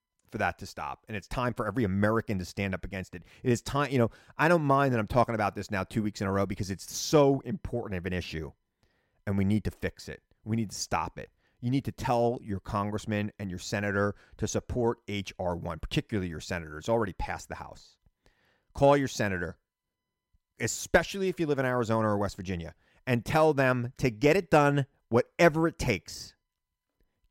for that to stop and it's time for every american to stand up against it it is time you know i don't mind that i'm talking about this now two weeks in a row because it's so important of an issue and we need to fix it we need to stop it you need to tell your congressman and your senator to support HR one, particularly your senator. It's already passed the House. Call your senator, especially if you live in Arizona or West Virginia, and tell them to get it done, whatever it takes.